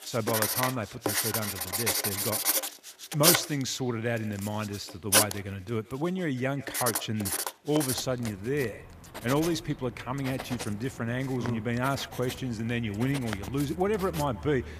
So by the time they put their feet under the desk, they've got most things sorted out in their mind as to the way they're going to do it. But when you're a young coach, and all of a sudden you're there and all these people are coming at you from different angles mm. and you've been asked questions and then you're winning or you're losing whatever it might be